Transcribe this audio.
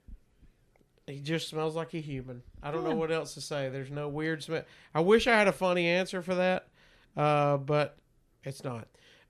He just smells like a human. I don't yeah. know what else to say. There's no weird smell. I wish I had a funny answer for that, uh, but it's not.